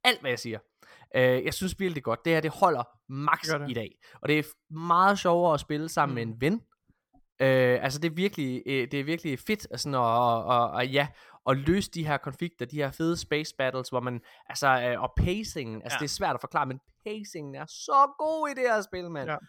alt hvad jeg siger. Uh, jeg synes spillet er godt. Det her det holder max ja, det. i dag. Og det er f- meget sjovere at spille sammen mm. med en ven. Uh, altså det er virkelig uh, det er virkelig fedt, altså, og, og, og ja og de her konflikter, de her fede space battles, hvor man altså uh, og pacingen. Altså ja. det er svært at forklare, men pacingen er så god i det her spil, man. Ja.